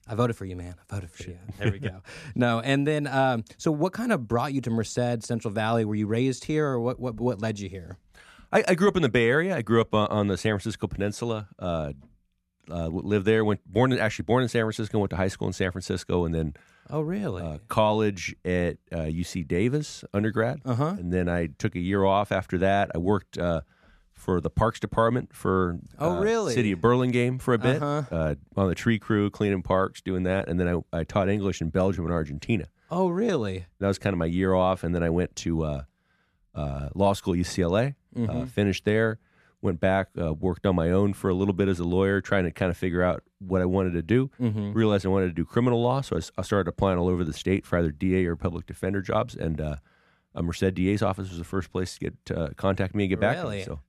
I voted for you, man. I voted for sure. you. there we go. No, and then um, so what kind of brought you to Merced, Central Valley? Were you raised here, or what? What, what led you here? I, I grew up in the Bay Area. I grew up uh, on the San Francisco Peninsula. Uh, uh, lived there went, born actually born in san francisco went to high school in san francisco and then oh really uh, college at uh, uc davis undergrad uh-huh. and then i took a year off after that i worked uh, for the parks department for oh, uh, really city of burlingame for a bit uh-huh. uh, on the tree crew cleaning parks doing that and then I, I taught english in belgium and argentina oh really that was kind of my year off and then i went to uh, uh, law school ucla mm-hmm. uh, finished there Went back, uh, worked on my own for a little bit as a lawyer, trying to kind of figure out what I wanted to do. Mm-hmm. Realized I wanted to do criminal law, so I, s- I started applying all over the state for either DA or public defender jobs. And uh, uh, Merced DA's office was the first place to get uh, contact me and get back really? to me. So